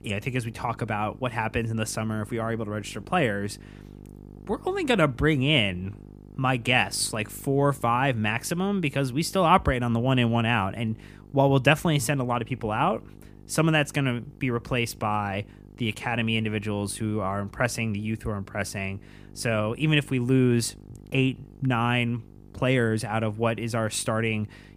know, i think as we talk about what happens in the summer if we are able to register players we're only going to bring in my guess like four or five maximum because we still operate on the one in one out and while we'll definitely send a lot of people out some of that's going to be replaced by the academy individuals who are impressing the youth who are impressing so even if we lose eight nine players out of what is our starting